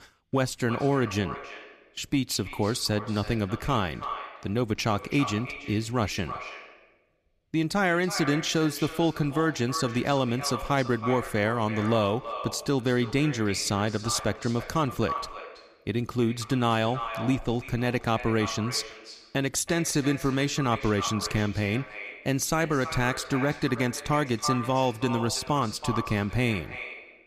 Western origin. Spice, of course, said nothing of the kind. The Novichok agent is Russian. The entire incident shows the full convergence of the elements of hybrid warfare on the low, but still very dangerous side of the spectrum of conflict. It includes denial, lethal kinetic operations, an extensive information operations campaign, and cyber attacks directed against targets involved in the response to the campaign.